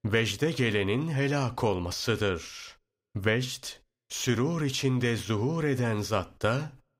vecde gelenin helak olmasıdır. Vecd, sürur içinde zuhur eden zatta